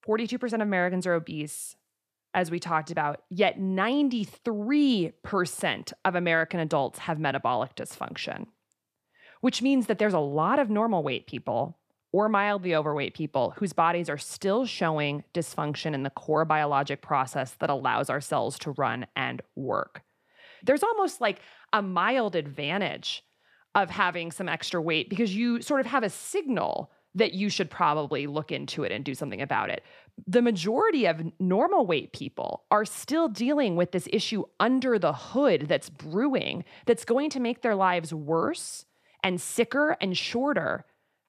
of Americans are obese. As we talked about, yet 93% of American adults have metabolic dysfunction, which means that there's a lot of normal weight people or mildly overweight people whose bodies are still showing dysfunction in the core biologic process that allows our cells to run and work. There's almost like a mild advantage of having some extra weight because you sort of have a signal. That you should probably look into it and do something about it. The majority of normal weight people are still dealing with this issue under the hood that's brewing, that's going to make their lives worse and sicker and shorter